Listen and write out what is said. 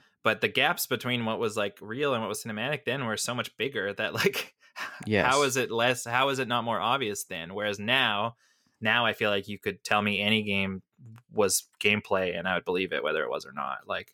but the gaps between what was like real and what was cinematic then were so much bigger that like, yes. how is it less? How is it not more obvious then? Whereas now, now I feel like you could tell me any game was gameplay and I would believe it whether it was or not. Like,